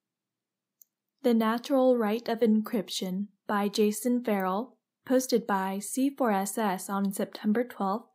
of Encryption by Jason Farrell. Posted by C4SS on September